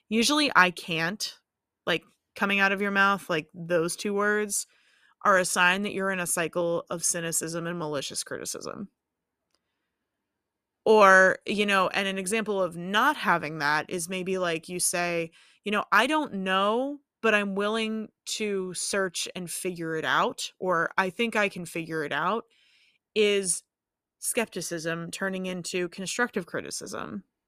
Usually, I can't, like coming out of your mouth, like those two words are a sign that you're in a cycle of cynicism and malicious criticism. Or, you know, and an example of not having that is maybe like you say, you know, I don't know, but I'm willing to search and figure it out. Or I think I can figure it out. Is skepticism turning into constructive criticism,